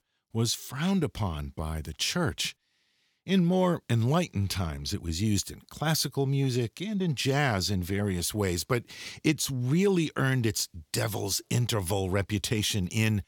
was frowned upon by the church. In more enlightened times, it was used in classical music and in jazz in various ways, but it's really earned its devil's interval reputation in